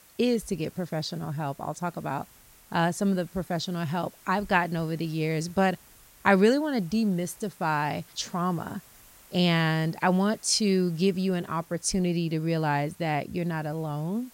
is to get professional help. I'll talk about uh, some of the professional help I've gotten over the years, but I really want to demystify trauma. And I want to give you an opportunity to realize that you're not alone.